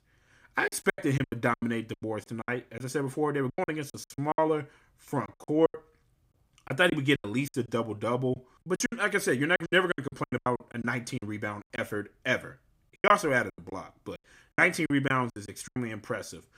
I expected him to dominate the boards tonight, as I said before, they were going against a smaller front court. I thought he would get at least a double double, but you're like I said, you're, not, you're never going to complain about a 19 rebound effort ever. He also added a block, but 19 rebounds is extremely impressive.